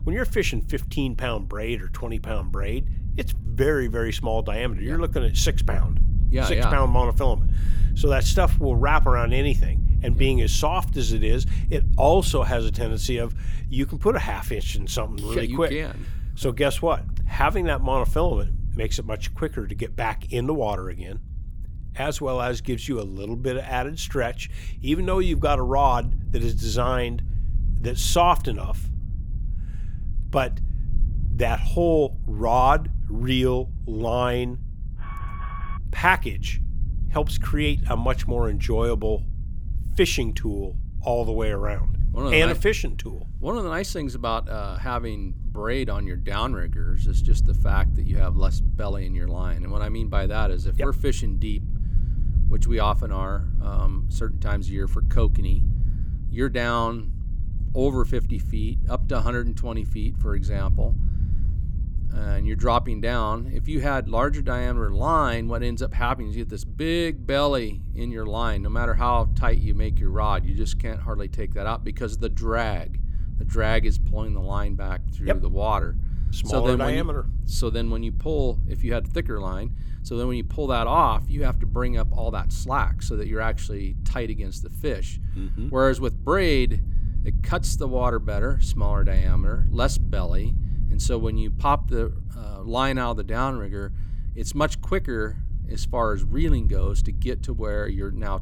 when you're fishing 15 pound braid or 20 pound braid it's very very small diameter you're yeah. looking at six pound yeah, yeah six yeah. pound monofilament so that stuff will wrap around anything and yeah. being as soft as it is it also has a tendency of you can put a half inch in something really yeah, you quick can. so guess what having that monofilament Makes it much quicker to get back in the water again, as well as gives you a little bit of added stretch, even though you've got a rod that is designed that's soft enough. But that whole rod, reel, line package helps create a much more enjoyable fishing tool all the way around. An nice, efficient tool. One of the nice things about uh, having braid on your downriggers is just the fact that you have less belly in your line, and what I mean by that is if yep. we're fishing deep, which we often are, um, certain times of year for kokanee, you're down over fifty feet, up to one hundred and twenty feet, for example and you're dropping down, if you had larger diameter line, what ends up happening is you get this big belly in your line, no matter how tight you make your rod, you just can't hardly take that out because of the drag. The drag is pulling the line back through yep. the water. Smaller so diameter. You, so then when you pull, if you had thicker line, so then when you pull that off, you have to bring up all that slack so that you're actually tight against the fish. Mm-hmm. Whereas with braid, it cuts the water better, smaller diameter, less belly and so when you pop the uh, line out of the downrigger it's much quicker as far as reeling goes to get to where you're now